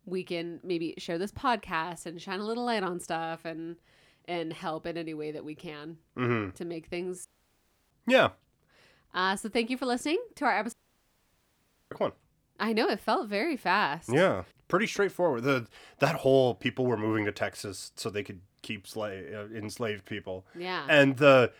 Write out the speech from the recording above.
we can maybe share this podcast and shine a little light on stuff and and help in any way that we can mm-hmm. to make things yeah uh, so thank you for listening to our episode quick one i know it felt very fast yeah pretty straightforward The that whole people were moving to texas so they could keep slave, uh, enslaved people yeah and the